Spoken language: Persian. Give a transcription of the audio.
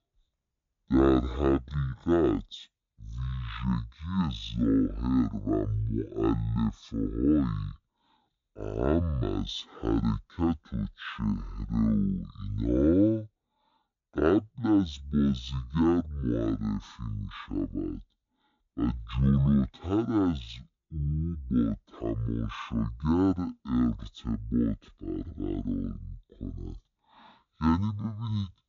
در حقیقت ویژگی ظاهر و معلفه های اهم از حرکت و چهره و اینا قبل از بازیگر معرفی می شود و جلوتر از او با تماشاگر ارتباط برقرار می کند. یعنی ببینید